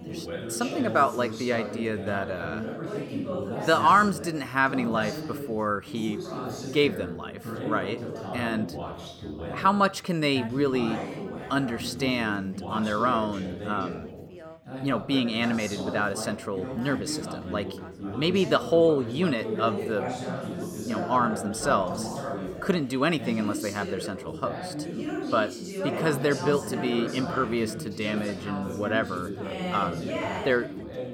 there's something about like the idea that uh, the arms didn't have any life before he gave them life right mm-hmm. and how much can they really understand on their own um, you know being animated without a central nervous system like maybe the whole unit of the you know arms themselves couldn't do anything unless they have their central host but because they're built to be impervious to damage and whatever um they're They